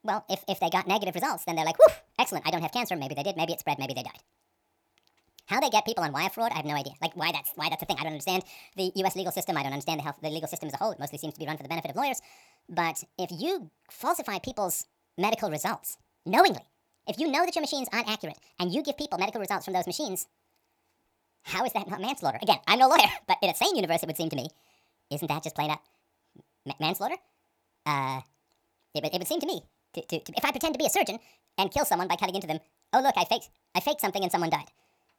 well, if if they got negative results, then they're like, Whew, excellent. I don't have cancer. Maybe they did, maybe it spread, maybe they died how they get people on wire fraud i have no idea like why that's why that's a thing i don't understand the us legal system i don't understand the health the legal system as a whole it mostly seems to be run for the benefit of lawyers but if you falsify people's medical results knowingly if you know that your machines aren't accurate and you give people medical results from those machines how is that not manslaughter again i'm no lawyer but in a sane universe it would seem to me isn't that just plain a M- manslaughter? Uh, it would it would seem to me to, to to if I pretend to be a surgeon and kill someone by cutting into them. Oh look, I faked I faked something and someone died.